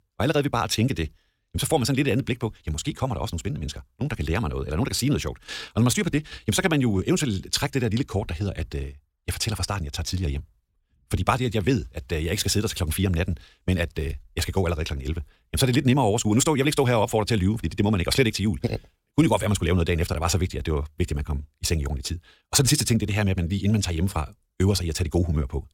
Og allerede ved bare at tænke det, jamen, så får man sådan lidt et andet blik på, jamen måske kommer der også nogle spændende mennesker. Nogen, der kan lære mig noget, eller nogen, der kan sige noget sjovt. Og når man styr på det, jamen, så kan man jo eventuelt trække det der lille kort, der hedder, at øh, jeg fortæller fra starten, jeg tager tidligere hjem. Fordi bare det, at jeg ved, at øh, jeg ikke skal sidde der til klokken 4 om natten, men at... Øh, jeg skal gå allerede kl. 11. Jamen, så er det lidt nemmere at overskue. Og nu står jeg vil ikke stå her og opfordre til at lyve, for det, det, må man ikke, og slet ikke til jul. Kun kunne jo godt være, at man skulle lave noget dagen efter, der var så vigtigt, at det var vigtigt, at man kom i seng i ordentlig tid. Og så den sidste ting, det er det her med, at man lige inden man tager fra øver sig i at tage det gode humør på.